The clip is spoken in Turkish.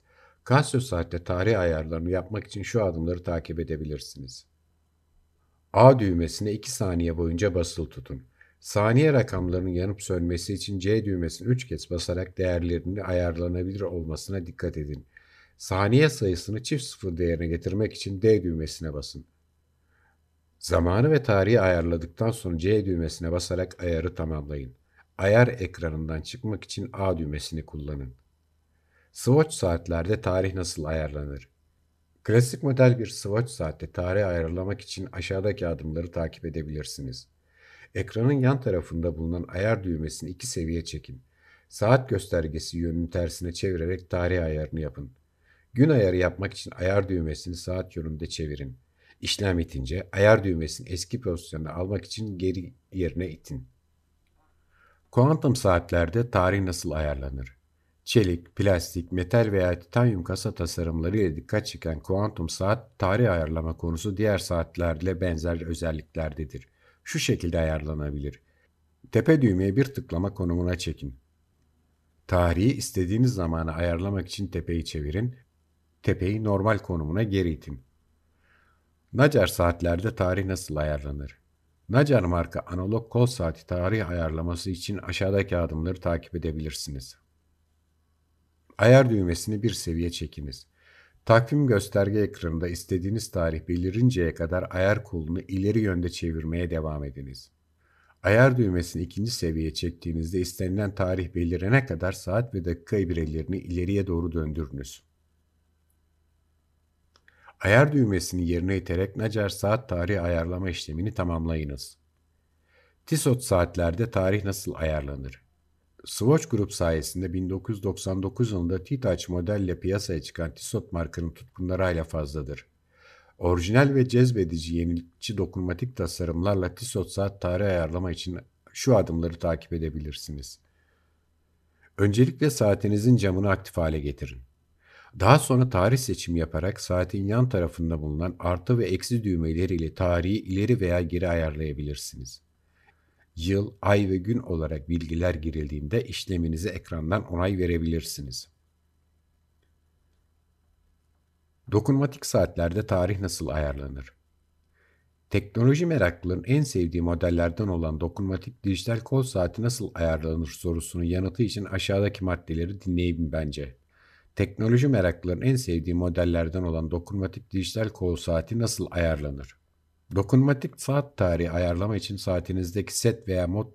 Casio saatte tarih ayarlarını yapmak için şu adımları takip edebilirsiniz. A düğmesine 2 saniye boyunca basılı tutun. Saniye rakamlarının yanıp sönmesi için C düğmesini 3 kez basarak değerlerini ayarlanabilir olmasına dikkat edin. Saniye sayısını çift sıfır değerine getirmek için D düğmesine basın. Zamanı ve tarihi ayarladıktan sonra C düğmesine basarak ayarı tamamlayın. Ayar ekranından çıkmak için A düğmesini kullanın. Swatch saatlerde tarih nasıl ayarlanır? Klasik model bir Swatch saatte tarih ayarlamak için aşağıdaki adımları takip edebilirsiniz. Ekranın yan tarafında bulunan ayar düğmesini iki seviye çekin. Saat göstergesi yönünü tersine çevirerek tarih ayarını yapın. Gün ayarı yapmak için ayar düğmesini saat yönünde çevirin işlem itince ayar düğmesini eski pozisyonuna almak için geri yerine itin. Kuantum saatlerde tarih nasıl ayarlanır? Çelik, plastik, metal veya titanyum kasa tasarımları ile dikkat çeken kuantum saat, tarih ayarlama konusu diğer saatlerle benzer özelliklerdedir. Şu şekilde ayarlanabilir. Tepe düğmeye bir tıklama konumuna çekin. Tarihi istediğiniz zamana ayarlamak için tepeyi çevirin. Tepeyi normal konumuna geri itin. Nacar saatlerde tarih nasıl ayarlanır? Nacar marka analog kol saati tarih ayarlaması için aşağıdaki adımları takip edebilirsiniz. Ayar düğmesini bir seviye çekiniz. Takvim gösterge ekranında istediğiniz tarih belirinceye kadar ayar kolunu ileri yönde çevirmeye devam ediniz. Ayar düğmesini ikinci seviyeye çektiğinizde istenilen tarih belirene kadar saat ve dakika ibrelerini ileriye doğru döndürünüz. Ayar düğmesini yerine iterek nacer saat tarihi ayarlama işlemini tamamlayınız. Tissot saatlerde tarih nasıl ayarlanır? Swatch Group sayesinde 1999 yılında Titaç modelle piyasaya çıkan Tissot markanın tutkunları hala fazladır. Orijinal ve cezbedici yenilikçi dokunmatik tasarımlarla Tissot saat tarih ayarlama için şu adımları takip edebilirsiniz. Öncelikle saatinizin camını aktif hale getirin. Daha sonra tarih seçimi yaparak saatin yan tarafında bulunan artı ve eksi düğmeleri ile tarihi ileri veya geri ayarlayabilirsiniz. Yıl, ay ve gün olarak bilgiler girildiğinde işleminizi ekrandan onay verebilirsiniz. Dokunmatik saatlerde tarih nasıl ayarlanır? Teknoloji meraklılarının en sevdiği modellerden olan dokunmatik dijital kol saati nasıl ayarlanır sorusunun yanıtı için aşağıdaki maddeleri dinleyin bence. Teknoloji meraklılarının en sevdiği modellerden olan dokunmatik dijital kol saati nasıl ayarlanır? Dokunmatik saat tarihi ayarlama için saatinizdeki set veya mod